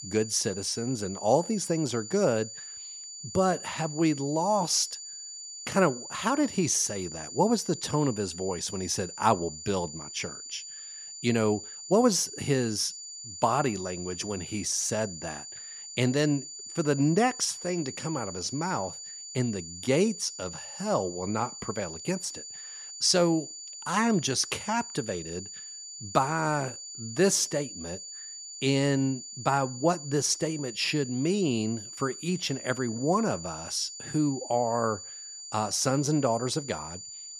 good citizens and all these things are good. But have we lost kind of how did he say that? What was the tone of his voice when he said, I will build my church? You know, what was his body language when he said that? And then for the next thing to come out of his mouth, and the gates of hell will not prevail against it. So I'm just captivated by this statement in by what this statement should mean for each and every one of us who are uh, sons and daughters of god